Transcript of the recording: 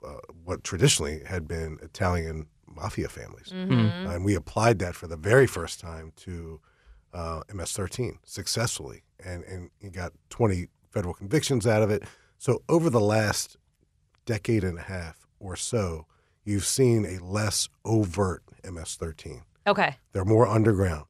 what traditionally had been Italian mafia families, mm-hmm. uh, and we applied that for the very first time to uh, MS thirteen successfully, and and you got twenty federal convictions out of it. So over the last decade and a half or so you've seen a less overt ms-13 okay they're more underground